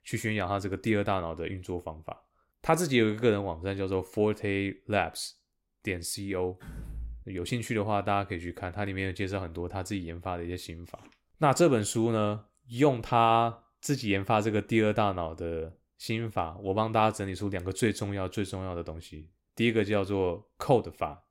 去宣扬他这个第二大脑的运作方法。他自己有一个个人网站叫做 f o r t e l a b s 点 co，有兴趣的话大家可以去看，它里面有介绍很多他自己研发的一些心法。那这本书呢，用他自己研发这个第二大脑的心法，我帮大家整理出两个最重要最重要的东西。第一个叫做 Code 法